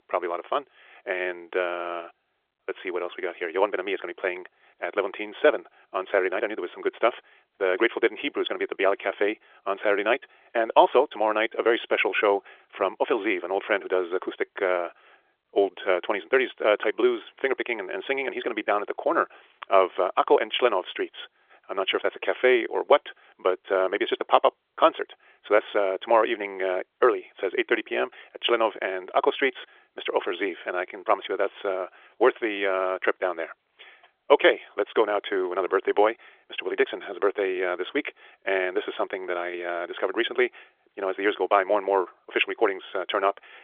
probably a lot of fun. And uh, let's see what else we got here. Yohan ben is going to be playing at Levantine 7 on Saturday night. I knew there was some good stuff. The Grateful Dead in Hebrew is going to be at the Bialik Cafe on Saturday night. And also, tomorrow night, a very special show from Ophel Ziv, an old friend who does acoustic... Uh, old uh, 20s and 30s uh, type blues fingerpicking and and singing and he's going to be down at the corner of uh, Akko and Chlenov streets. I'm not sure if that's a cafe or what, but uh, maybe it's just a pop-up concert. So that's uh, tomorrow evening uh, early. It says 8:30 p.m. at Chlenov and Akko streets. Mr. Ofer Ziv. and I can promise you that that's uh Worth the uh, trip down there. Okay, let's go now to another birthday boy. Mr. Willie Dixon has a birthday uh, this week, and this is something that I uh, discovered recently. You know, as the years go by, more and more official recordings uh, turn up.